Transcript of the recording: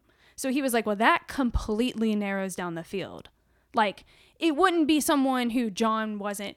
So he was like, well that completely narrows down the field. Like it wouldn't be someone who John wasn't